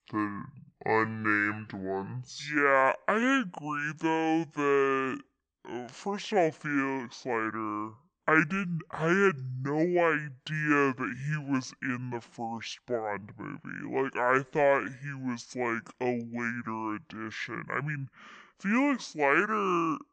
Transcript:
the unnamed ones. Yeah, I agree though that first of all, Felix Leiter, I didn't, I had no idea that he was in the first Bond movie. Like, I thought he was like a later addition. I mean, Felix Leiter